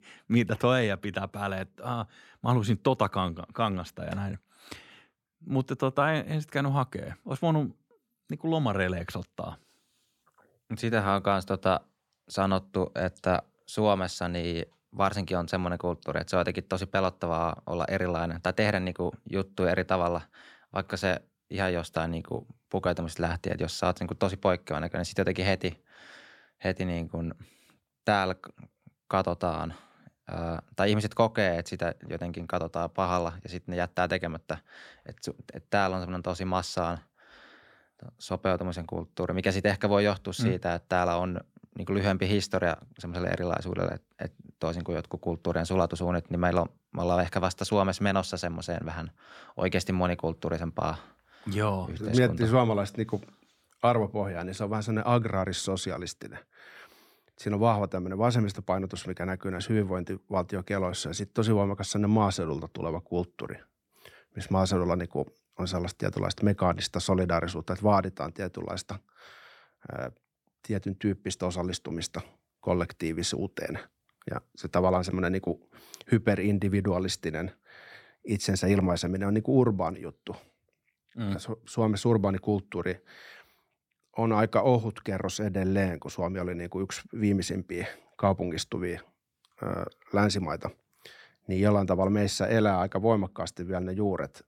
mitä toi äijä pitää päälle, että ah, mä haluaisin tota kanka, kangasta ja näin. Mutta tota, en, en sitten käynyt Olisi voinut niin ku, ottaa. sitähän on myös tota, sanottu, että Suomessa niin Varsinkin on semmoinen kulttuuri, että se on jotenkin tosi pelottavaa olla erilainen tai tehdä niinku juttuja eri tavalla, vaikka se ihan jostain niinku lähtien, että Jos sä oot niinku tosi poikkeavan näköinen, niin sitten jotenkin heti, heti niinku täällä katsotaan tai ihmiset kokee, että sitä jotenkin katsotaan pahalla ja sitten ne jättää tekemättä. Et täällä on semmoinen tosi massaan sopeutumisen kulttuuri, mikä sitten ehkä voi johtua siitä, että täällä on niin kuin lyhyempi historia erilaisuudelle, että et toisin kuin jotkut kulttuurien sulatusuunnit, – niin me ollaan ehkä vasta Suomessa menossa semmoiseen vähän oikeasti monikulttuurisempaan Joo mietti Miettii niin arvopohjaa, niin se on vähän semmoinen agraaris-sosialistinen. Siinä on vahva tämmöinen vasemmista painotus, mikä näkyy näissä hyvinvointivaltiokeloissa, – ja sitten tosi voimakas ne maaseudulta tuleva kulttuuri, – missä maaseudulla niin on sellaista tietynlaista mekaanista solidaarisuutta, että vaaditaan tietynlaista – tietyn tyyppistä osallistumista kollektiivisuuteen ja se tavallaan semmoinen niin kuin hyperindividualistinen itsensä ilmaiseminen on niin kuin juttu. Mm. Suomen Suomessa kulttuuri on aika ohut kerros edelleen, kun Suomi oli niin kuin yksi viimeisimpiä kaupungistuvia länsimaita, niin jollain tavalla meissä elää aika voimakkaasti vielä ne juuret,